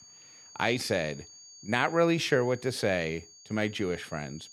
I said, Not really sure what to say to my Jewish friends,